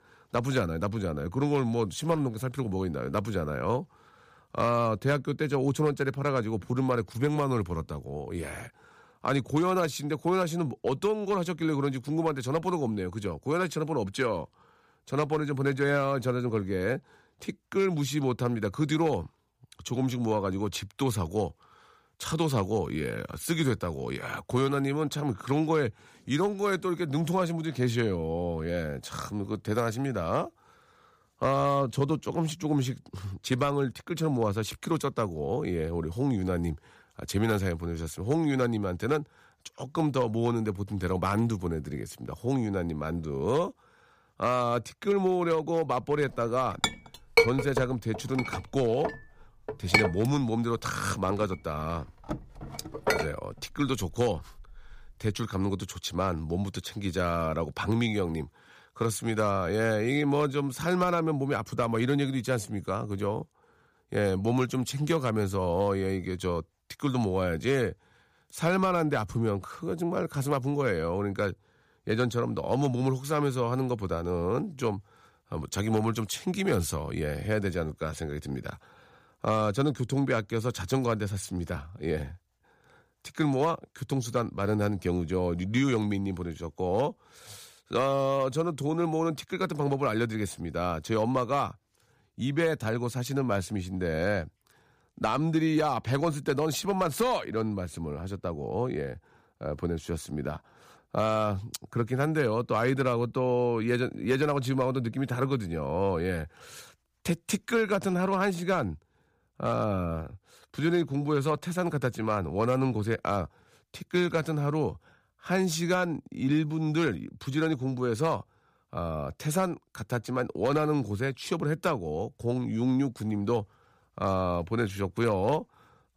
나쁘지 않아요. 나쁘지 않아요. 그런 걸뭐 십만 원 넘게 살 필요가 뭐가 있나요? 나쁘지 않아요. 아, 대학교 때저 5천원짜리 팔아가지고, 보름만에 900만원을 벌었다고. 예. 아니, 고현아 씨인데, 고현아 씨는 어떤 걸 하셨길래 그런지 궁금한데, 전화번호가 없네요. 그죠? 고현아 씨 전화번호 없죠? 전화번호 좀 보내줘야, 전화 좀 걸게. 티끌 무시 못합니다. 그 뒤로 조금씩 모아가지고, 집도 사고, 차도 사고, 예, 쓰기도 했다고. 예, 고현아 님은 참 그런 거에, 이런 거에 또 이렇게 능통하신 분들이 계셔요. 예, 참, 그, 대단하십니다. 아, 저도 조금씩 조금씩 지방을 티끌처럼 모아서 10kg 쪘다고, 예, 우리 홍윤아님, 아, 재미난 사연 보내주셨습니다. 홍윤아님한테는 조금 더 모으는데 보통 대로 만두 보내드리겠습니다. 홍윤아님 만두. 아, 티끌 모으려고 맞벌이 했다가 전세 자금 대출은 갚고, 대신에 몸은 몸대로 다 망가졌다. 맞아요. 티끌도 좋고, 대출 갚는 것도 좋지만, 몸부터 챙기자라고, 박민경님. 그렇습니다. 예, 이게 뭐좀 살만하면 몸이 아프다, 뭐 이런 얘기도 있지 않습니까, 그죠? 예, 몸을 좀 챙겨가면서, 예, 이게 저 티끌도 모아야지. 살만한데 아프면 그거 정말 가슴 아픈 거예요. 그러니까 예전처럼 너무 몸을 혹사하면서 하는 것보다는 좀 자기 몸을 좀 챙기면서 예 해야 되지 않을까 생각이 듭니다. 아, 저는 교통비 아껴서 자전거 한대 샀습니다. 예, 티끌 모아 교통수단 마련하는 경우죠. 류영민님 보내주셨고. 어, 저는 돈을 모으는 티끌 같은 방법을 알려드리겠습니다. 저희 엄마가 입에 달고 사시는 말씀이신데, 남들이, 야, 100원 쓸때넌 10원만 써! 이런 말씀을 하셨다고, 예, 보내주셨습니다. 아, 그렇긴 한데요. 또 아이들하고 또 예전, 예전하고 지금하고도 느낌이 다르거든요. 예. 티, 티끌 같은 하루 한 시간, 아, 부런히 공부해서 태산 같았지만 원하는 곳에, 아, 티끌 같은 하루, 한 시간 1분들 부지런히 공부해서, 어, 태산 같았지만 원하는 곳에 취업을 했다고 066 군님도, 어, 보내주셨고요.